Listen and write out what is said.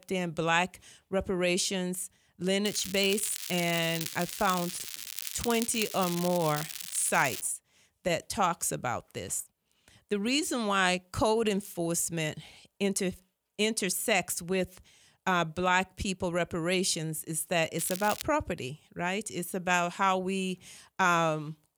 in black reparations lineage-based and i found 20 or more sites that talks about this the reason why code enforcement inter, intersects with uh, Black people reparations is that it's about property, right? It's about how we um,